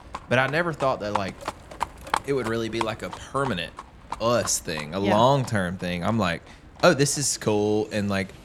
but I never thought that like it would really be like a permanent us thing, a yeah. long term thing. I'm like, oh, this is cool. And like